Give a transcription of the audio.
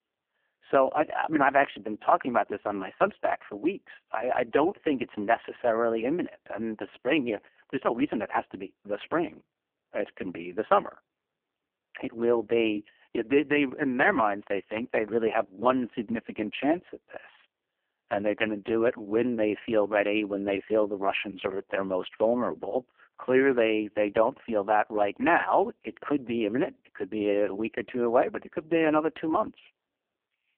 So, I, I mean, I've actually been talking about this on my Substack for weeks. I, I don't think it's necessarily imminent. I and mean, the spring, you know, there's no reason it has to be the spring, it can be the summer. It will be. They, they in their minds, they think they really have one significant chance at this, and they're going to do it when they feel ready, when they feel the Russians are at their most vulnerable. Clearly, they don't feel that right now. It could be imminent. It could be a week or two away, but it could be another two months.